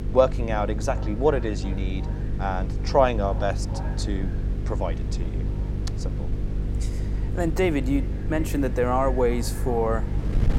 working out exactly what it is you need and trying our best to provide it to you. Simple. And then, David, you mentioned that there are ways for.